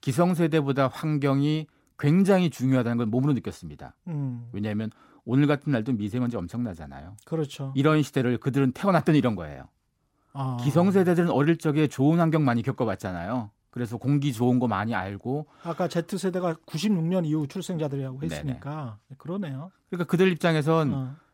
기성세대보다 환경이 굉장히 중요하다는 걸 몸으로 느꼈습니다. 음. 왜냐하면 오늘 같은 날도 미세먼지 엄청나잖아요. 그렇죠. 이런 시대를 그들은 태어났던 이런 거예요. 기성세대들은 어릴 적에 좋은 환경 많이 겪어봤잖아요. 그래서 공기 좋은 거 많이 알고. 아까 Z세대가 96년 이후 출생자들이라고 했으니까 네네. 그러네요. 그러니까 그들 입장에선